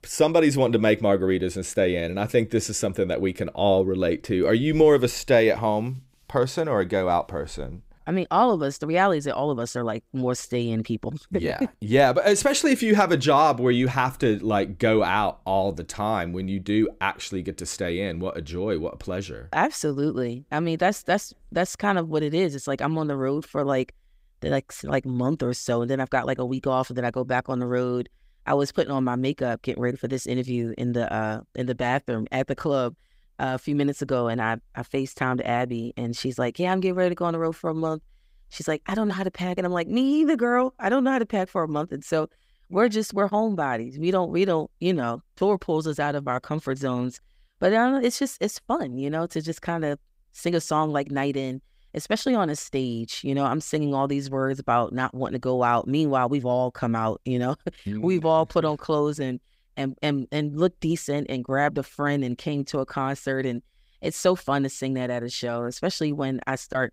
somebody's wanting to make margaritas and stay in and I think this is something that we can all relate to are you more of a stay-at-home person or a go-out person i mean all of us the reality is that all of us are like more stay-in people yeah yeah but especially if you have a job where you have to like go out all the time when you do actually get to stay in what a joy what a pleasure absolutely i mean that's that's that's kind of what it is it's like i'm on the road for like like like month or so and then i've got like a week off and then i go back on the road i was putting on my makeup getting ready for this interview in the uh in the bathroom at the club uh, a few minutes ago, and I I Facetimed Abby, and she's like, "Yeah, I'm getting ready to go on the road for a month." She's like, "I don't know how to pack," and I'm like, "Me either, girl. I don't know how to pack for a month." And so, we're just we're homebodies. We don't we don't you know tour pulls us out of our comfort zones, but I don't know, it's just it's fun, you know, to just kind of sing a song like "Night in," especially on a stage. You know, I'm singing all these words about not wanting to go out. Meanwhile, we've all come out. You know, we've all put on clothes and. And, and and look decent and grabbed a friend and came to a concert and it's so fun to sing that at a show, especially when I start